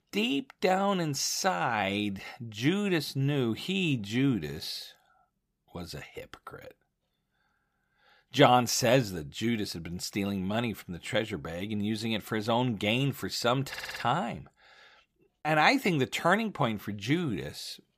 deep down inside, Judas knew he, Judas was a hypocrite. John says that Judas had been stealing money from the treasure bag and using it for his own gain for some time. And I think the turning point for Judas